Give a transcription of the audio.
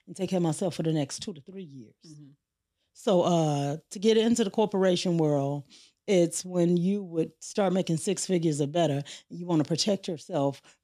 and take care of myself for the next two to three years. Mm-hmm. So uh, to get into the corporation world, it's when you would start making six figures or better. And you want to protect yourself